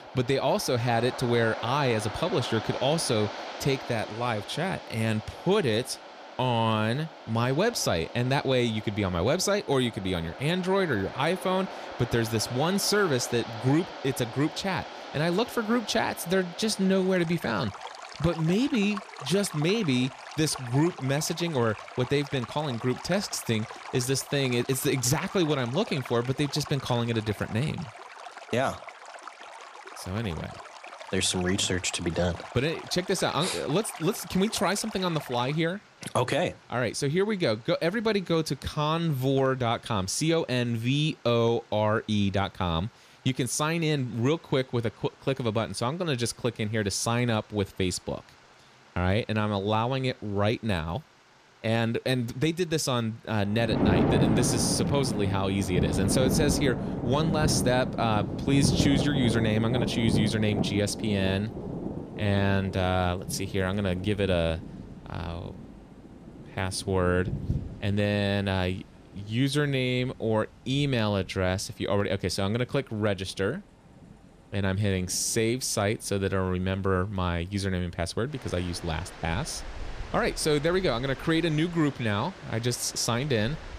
but they also had it to where I as a publisher could also take that live chat and put it on my website and that way you could be on my website or you could be on your Android or your iPhone but there's this one service that group it's a group chat and I look for group chats they're just nowhere to be found. But maybe, just maybe, this group messaging or what they've been calling group texting is this thing. It's exactly what I'm looking for, but they've just been calling it a different name. Yeah. So, anyway there's some research to be done. But check this out. Let's let's can we try something on the fly here? Okay. All right, so here we go. Go everybody go to convore.com. C O N V O R E.com. You can sign in real quick with a quick click of a button. So I'm going to just click in here to sign up with Facebook. All right? And I'm allowing it right now. And, and they did this on uh, Net at Night. And this is supposedly how easy it is. And so it says here one last step. Uh, please choose your username. I'm going to choose username GSPN. And uh, let's see here. I'm going to give it a, a password. And then a username or email address. If you already, okay. So I'm going to click register. And I'm hitting save site so that I'll remember my username and password because I use LastPass all right so there we go i'm going to create a new group now i just signed in